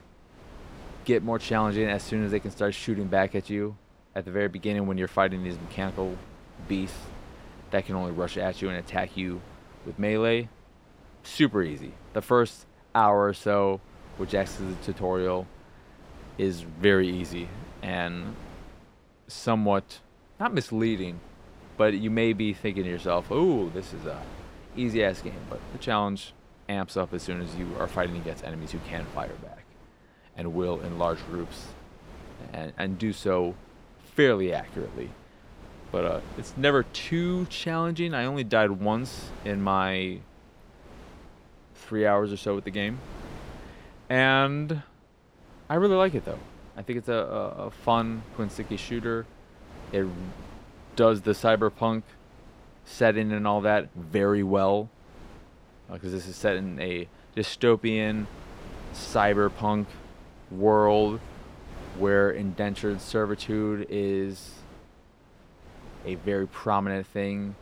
get more challenging as soon as they can start shooting back at you. At the very beginning, when you're fighting these mechanical beasts that can only rush at you and attack you with melee, super easy. The first hour or so, which acts as a tutorial, is very easy and somewhat not misleading. But you may be thinking to yourself, "Oh, this is a easy ass game." But the challenge amps up as soon as you are fighting against enemies who can fire back, and will in large groups, and and do so fairly accurately. But uh, it's never too challenging. I only died once in my three hours or so with the game, and I really like it though. I think it's a a, a fun twin sticky shooter. It does the cyberpunk setting and all that very well? Because uh, this is set in a dystopian cyberpunk world where indentured servitude is a very prominent thing.